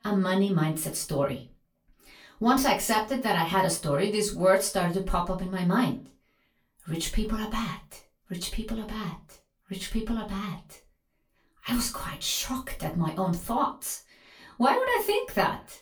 a money mindset story once I accepted that I had a story these words started to pop up in my mind Rich people are bad. Rich people are bad. Rich people are bad. I was quite shocked at my own thoughts. Why would I think that?